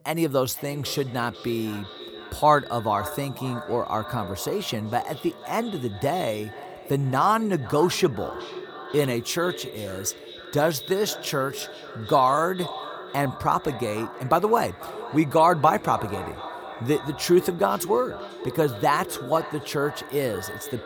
any of those things should not be part of our thinking or our conversation but at the end of the day the non-negotiable in a church is does this church guard and propagate and by the way we guard by propagating the, the truth of God's word, because that's what the church is. It's the